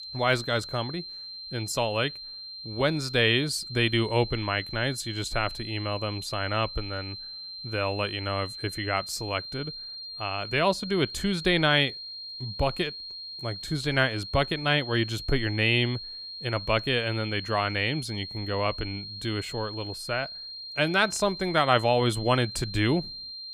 Wise Guys Comedy in Salt Lake. Wednesdays, they do open mic nights. You just have to email them, sign up, and then they'll let you know if, if you got selected. Uh, they also do a Tuesday night bucket. Like Tuesday night is bucket night where you just put your name. In a bucket, and then they draw names, and you can go up and do a short little set. And that's something that I've always wanted to do.